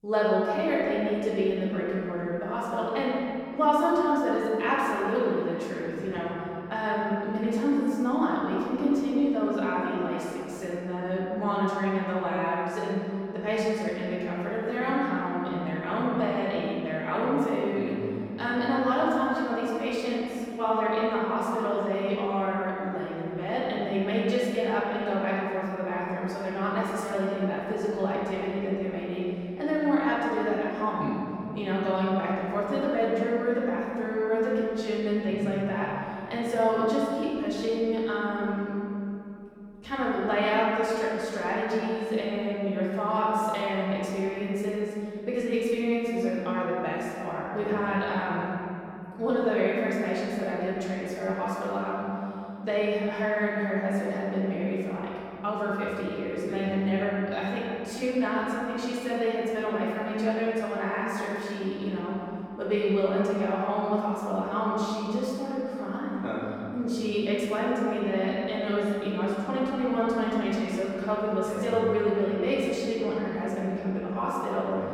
level care, they need to be in the brick and mortar of the hospital. And while sometimes that is absolutely the truth, yeah. you know, um, many times it's not. We can continue those IV LASIKs and the monitoring of the labs, and the patients are in the comfort of their own home, in their own bed, eating their own food. Mm-hmm. Um, and a lot of times you know these patients while they're in the hospital they are laying in the bed and they may just get up and go back and forth to the bathroom so they're not necessarily getting that physical activity that they may need and they're more apt to do that at home hmm. you know going back and forth to the bedroom or the bathroom or the kitchen and things mm-hmm. like that and so just keep pushing um kind of lay out the str- strategies and your thoughts and experiences because the experiences are, are the best part we've yeah. had um, one of the very first patients that i did transfer to hospital at home they her and her husband had been married for like over 50 years and yeah. they had never i think two nights i think she said they had spent away from each other and so when i asked her if she you know would be willing to go home with hospital at home she just started crying huh. and she explained to me that and it was you know it was 2021 2022 so covid was yeah. still really really big so she didn't want her husband to come to the hospital right.